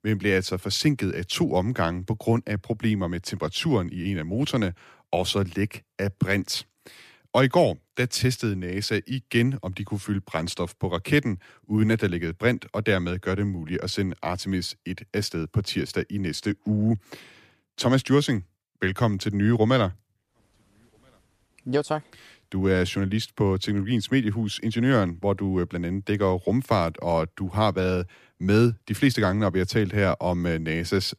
men blev altså forsinket af to omgange på grund af problemer med temperaturen i en af motorne, og så læk af brint. Og i går, der testede NASA igen, om de kunne fylde brændstof på raketten, uden at der liggede brint, og dermed gør det muligt at sende Artemis 1 afsted på tirsdag i næste uge. Thomas Djursing, velkommen til den nye rumalder. Jo tak. Du er journalist på Teknologiens Mediehus Ingeniøren, hvor du blandt andet dækker rumfart og du har været med de fleste gange når vi har talt her om NASAs